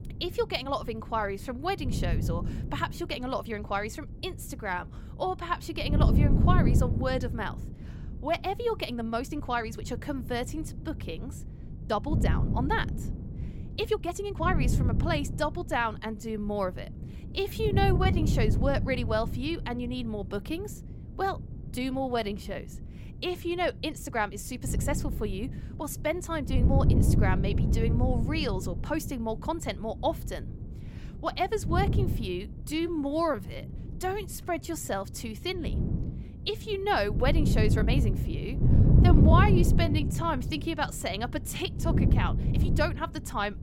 If you're getting a lot of inquiries from wedding shows, or perhaps you're getting a lot of your inquiries from Instagram, or perhaps you're getting a lot of your inquiries on word of mouth, wherever you're getting the most inquiries which are converting to bookings, double down on that. If you're getting inquiries from a place, double down and do more of it. If you know wedding shows work really well for you and you need more bookings, well, do more wedding shows. If you know Instagram is super successful for you, well, spend time doing more Instagram, maybe doing more reels or posting more content more often. Whatever's working for you, do more of it. Don't spread yourself too thinly. If you know wedding shows are amazing for you, then why are you spending time thinking about setting up a TikTok account if you don't have the time